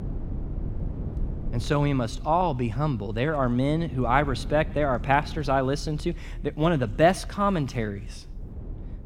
And so we must all be humble. There are men who I respect, there are pastors I listen to. One of the best commentaries